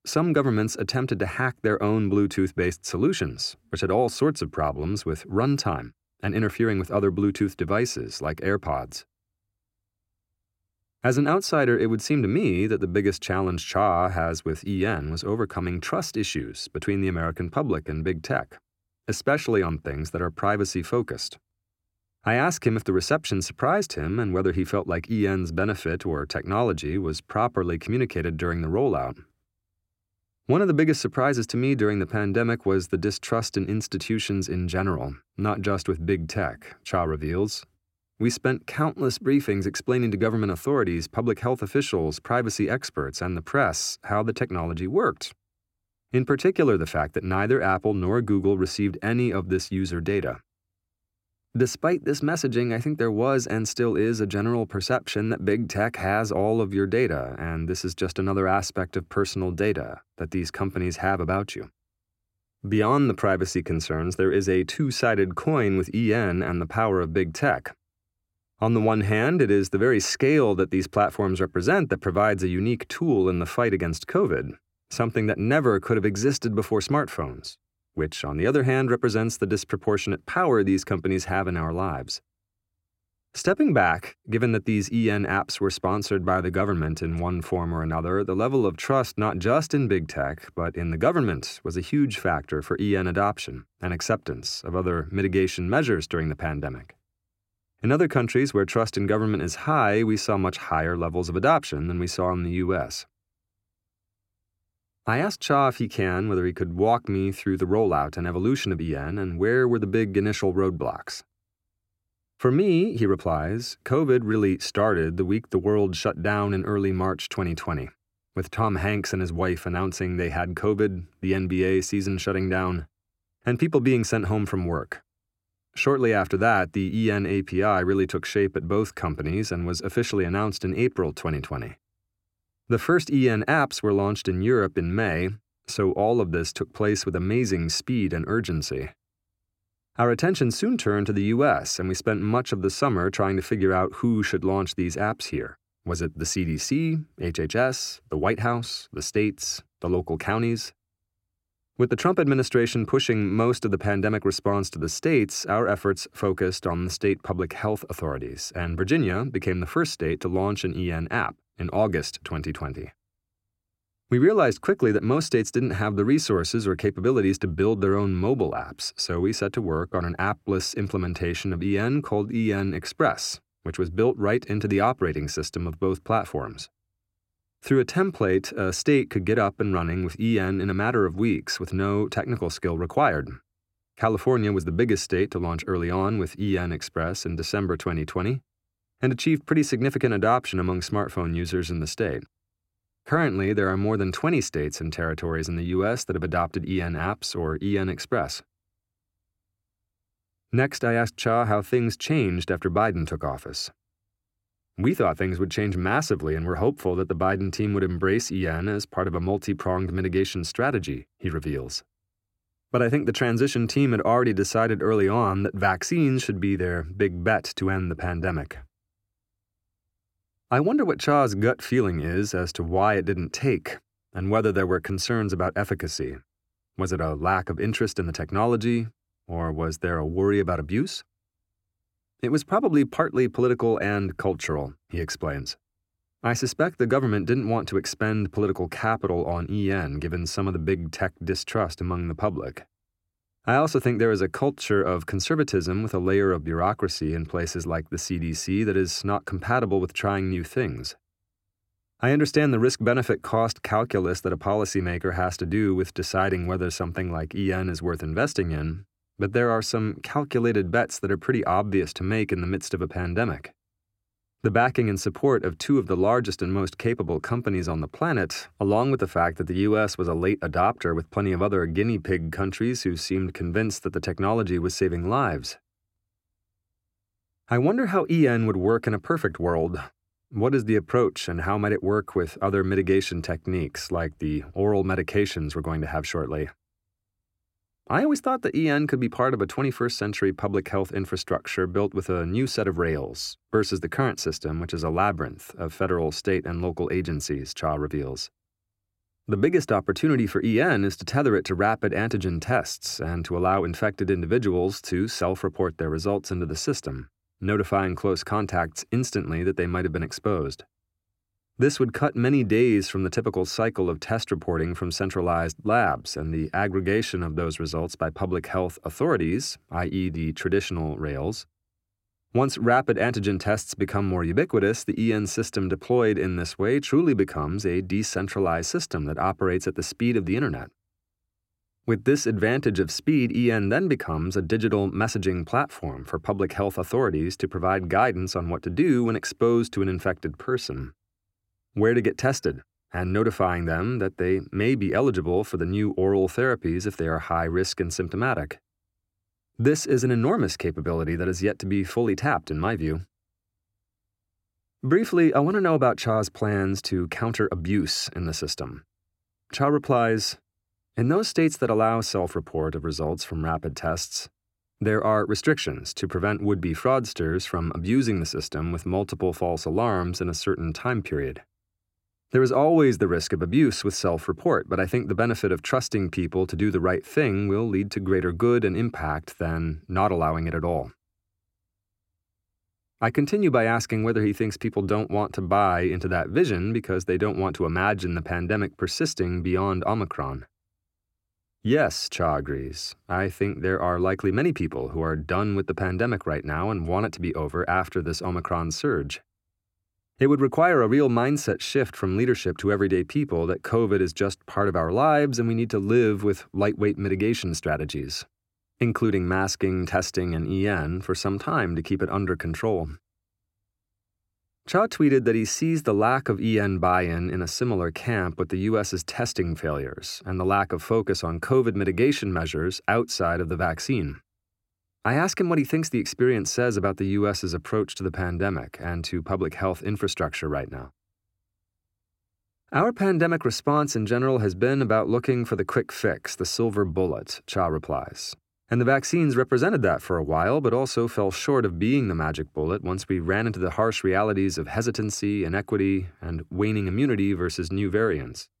Some governments attempted to hack their own Bluetooth based solutions, which had all sorts of problems with runtime and interfering with other Bluetooth devices like AirPods. As an outsider, it would seem to me that the biggest challenge Cha has with EN was overcoming trust issues between the American public and big tech, especially on things that are privacy focused. I asked him if the reception surprised him and whether he felt like EN's benefit or technology was properly communicated during the rollout. One of the biggest surprises to me during the pandemic was the distrust in institutions in general, not just with big tech, Cha reveals. We spent countless briefings explaining to government authorities, public health officials, privacy experts, and the press how the technology worked. In particular, the fact that neither Apple nor Google received any of this user data. Despite this messaging, I think there was and still is a general perception that big tech has all of your data, and this is just another aspect of personal data that these companies have about you. Beyond the privacy concerns, there is a two sided coin with EN and the power of big tech. On the one hand, it is the very scale that these platforms represent that provides a unique tool in the fight against COVID, something that never could have existed before smartphones, which, on the other hand, represents the disproportionate power these companies have in our lives. Stepping back, given that these EN apps were sponsored by the government in one form or another, the level of trust not just in big tech, but in the government was a huge factor for EN adoption and acceptance of other mitigation measures during the pandemic. In other countries where trust in government is high, we saw much higher levels of adoption than we saw in the US. I asked Cha if he can, whether he could walk me through the rollout and evolution of EN and where were the big initial roadblocks. For me, he replies, COVID really started the week the world shut down in early March 2020, with Tom Hanks and his wife announcing they had COVID, the NBA season shutting down, and people being sent home from work. Shortly after that, the EN API really took shape at both companies and was officially announced in April 2020. The first EN apps were launched in Europe in May, so all of this took place with amazing speed and urgency. Our attention soon turned to the US, and we spent much of the summer trying to figure out who should launch these apps here. Was it the CDC, HHS, the White House, the states, the local counties? With the Trump administration pushing most of the pandemic response to the states, our efforts focused on the state public health authorities, and Virginia became the first state to launch an EN app in August 2020. We realized quickly that most states didn't have the resources or capabilities to build their own mobile apps, so we set to work on an appless implementation of EN called EN Express, which was built right into the operating system of both platforms. Through a template, a state could get up and running with EN in a matter of weeks with no technical skill required. California was the biggest state to launch early on with EN Express in December 2020 and achieved pretty significant adoption among smartphone users in the state. Currently, there are more than 20 states and territories in the U.S. that have adopted EN apps or EN Express. Next, I asked Cha how things changed after Biden took office. We thought things would change massively and were hopeful that the Biden team would embrace Yen as part of a multi-pronged mitigation strategy, he reveals. But I think the transition team had already decided early on that vaccines should be their big bet to end the pandemic. I wonder what Cha's gut feeling is as to why it didn't take, and whether there were concerns about efficacy. Was it a lack of interest in the technology, or was there a worry about abuse? It was probably partly political and cultural, he explains. I suspect the government didn't want to expend political capital on EN, given some of the big tech distrust among the public. I also think there is a culture of conservatism with a layer of bureaucracy in places like the CDC that is not compatible with trying new things. I understand the risk benefit cost calculus that a policymaker has to do with deciding whether something like EN is worth investing in. But there are some calculated bets that are pretty obvious to make in the midst of a pandemic. The backing and support of two of the largest and most capable companies on the planet, along with the fact that the US was a late adopter with plenty of other guinea pig countries who seemed convinced that the technology was saving lives. I wonder how EN would work in a perfect world. What is the approach, and how might it work with other mitigation techniques like the oral medications we're going to have shortly? I always thought that EN could be part of a 21st century public health infrastructure built with a new set of rails, versus the current system, which is a labyrinth of federal, state, and local agencies, Cha reveals. The biggest opportunity for EN is to tether it to rapid antigen tests and to allow infected individuals to self report their results into the system, notifying close contacts instantly that they might have been exposed. This would cut many days from the typical cycle of test reporting from centralized labs and the aggregation of those results by public health authorities, i.e., the traditional rails. Once rapid antigen tests become more ubiquitous, the EN system deployed in this way truly becomes a decentralized system that operates at the speed of the Internet. With this advantage of speed, EN then becomes a digital messaging platform for public health authorities to provide guidance on what to do when exposed to an infected person. Where to get tested, and notifying them that they may be eligible for the new oral therapies if they are high risk and symptomatic. This is an enormous capability that is yet to be fully tapped, in my view. Briefly, I want to know about Cha's plans to counter abuse in the system. Cha replies In those states that allow self report of results from rapid tests, there are restrictions to prevent would be fraudsters from abusing the system with multiple false alarms in a certain time period there is always the risk of abuse with self-report but i think the benefit of trusting people to do the right thing will lead to greater good and impact than not allowing it at all i continue by asking whether he thinks people don't want to buy into that vision because they don't want to imagine the pandemic persisting beyond omicron yes cha agrees i think there are likely many people who are done with the pandemic right now and want it to be over after this omicron surge it would require a real mindset shift from leadership to everyday people that COVID is just part of our lives and we need to live with lightweight mitigation strategies, including masking, testing, and EN, for some time to keep it under control. Cha tweeted that he sees the lack of EN buy in in a similar camp with the US's testing failures and the lack of focus on COVID mitigation measures outside of the vaccine. I ask him what he thinks the experience says about the US's approach to the pandemic and to public health infrastructure right now. Our pandemic response in general has been about looking for the quick fix, the silver bullet, Cha replies. And the vaccines represented that for a while, but also fell short of being the magic bullet once we ran into the harsh realities of hesitancy, inequity, and waning immunity versus new variants.